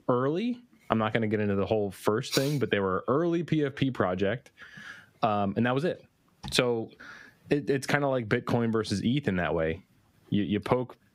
early. I'm not gonna get into the whole first thing, but they were early PFP project, um, and that was it. So it, it's kind of like Bitcoin versus ETH in that way. You, you poke